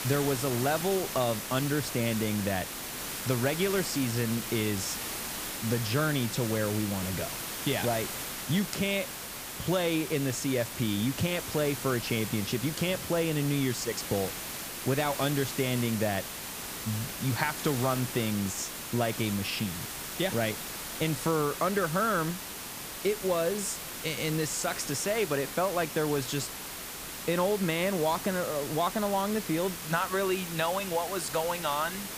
there was a level of understanding that the regular season is. The journey to where we want to go, yeah, right. You can't play in the CFP. You can't play for a championship. You can't play in a New Year six bowl without understanding that you have to run things like a machine, yeah, right. And for under Herm, it was, and this sucks to say, but it felt like there was just an old man walking walking along the field, not really knowing what was going on